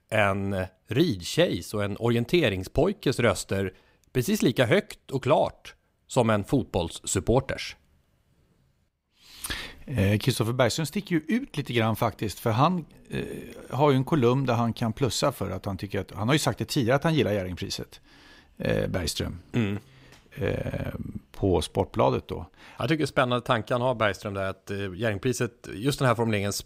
en ridtjejs och en orienteringspojkes röster precis lika högt och klart som en fotbollssupporters. Kristoffer Bergström sticker ju ut lite grann faktiskt för han har ju en kolumn där han kan plussa för att han tycker att han har ju sagt det tidigare att han gillar Jerringpriset. Bergström. Mm. Eh, på Sportbladet då. Jag tycker spännande tanken av har Bergström där, att Jerringpriset, eh, just den här formlingen